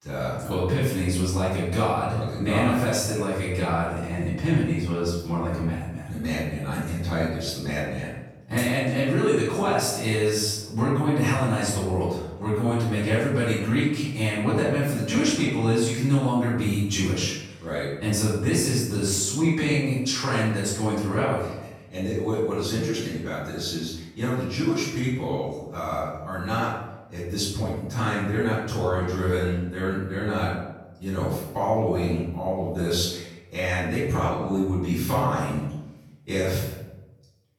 well, Epiphanes was like a god, like a manifested god. like a god, and Epimenes was more like a madman. The madman, Antiochus, the madman. And, and, and really, the quest is: we're going to Hellenize the world. We're going to make everybody Greek. And what that meant for the Jewish people is, you can no longer be Jewish. Right. And so this is the sweeping trend that's going throughout. And th- w- what is interesting about this is, you know, the Jewish people uh, are not at this point in time. They're not Torah-driven. They're they're not, you know, following all of this. And they probably would be fine if.